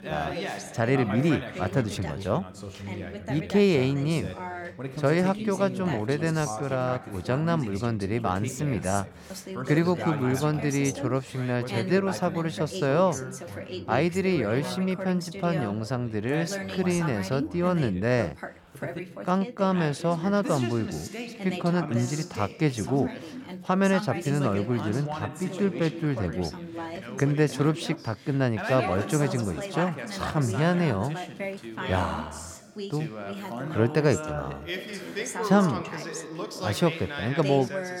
자리를 미리 맡아두신 거죠 eka님 저희 학교가 좀 오래된 학교라 고장난 물건들이 많습니다. 그리고 그 물건들이 졸업식 날 제대로 사고를 쳤어요. 아이들이 열심히 편집한 영상들을 스크린에서 띄웠는데 깜깜해서 하나도 안 보이고 스피커는 음질이 다 깨지고 화면에 잡히는 얼굴들은 다 삐뚤빼뚤 대고 근데 졸업식 다 끝나니까 멀쩡해진 거 있죠? 참 희한해요. 야또 그럴 때가 있구나. 참 아쉬웠겠다.